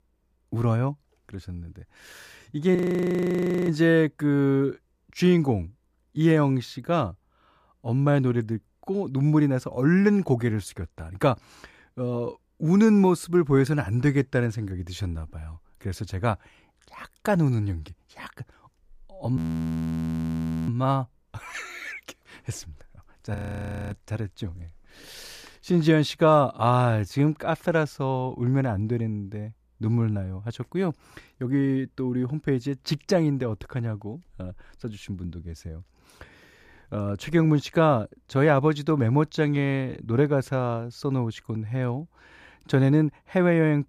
울어요? 그러셨는데. 이게 이제 그 주인공, 이혜영 씨가 엄마의 노래 듣고 눈물이 나서 얼른 고개를 숙였다. 그러니까, 어, 우는 모습을 보여서는 안 되겠다는 생각이 드셨나 봐요. 그래서 제가 약간 우는 연기, 약간. 엄마. 이렇 했습니다. 자, 잘했죠. 네. 신지연 씨가 아, 지금 카페라서 울면 안 되는데 눈물 나요 하셨고요. 여기 또 우리 홈페이지에 직장인데 어떡하냐고 써주신 분도 계세요. 어, 최경문 씨가 저희 아버지도 메모장에 노래 가사 써놓으시곤 해요. 전에는 해외여행